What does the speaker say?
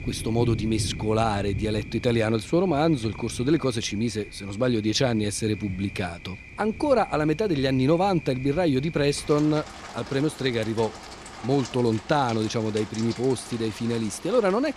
questo modo di mescolare dialetto italiano e il suo romanzo? Il corso delle cose ci mise, se non sbaglio, dieci anni a essere pubblicato. Ancora alla metà degli anni 90, il birraio di Preston al Premio Strega arrivò Molto lontano diciamo, dai primi posti, dai finalisti. Allora, non è